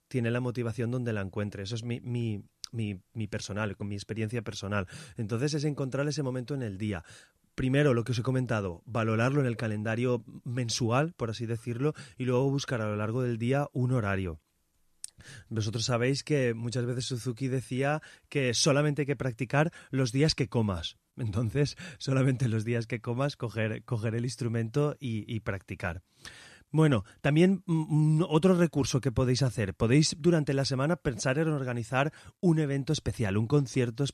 tiene la motivación donde la encuentre. Eso es mi, mi, mi, mi personal, con mi experiencia personal. Entonces, es encontrar ese momento en el día. Primero, lo que os he comentado, valorarlo en el calendario mensual, por así decirlo, y luego buscar a lo largo del día un horario. Vosotros sabéis que muchas veces Suzuki decía que solamente hay que practicar los días que comas. Entonces, solamente los días que comas, coger, coger el instrumento y, y practicar bueno también otro recurso que podéis hacer podéis durante la semana pensar en organizar un evento especial un concierto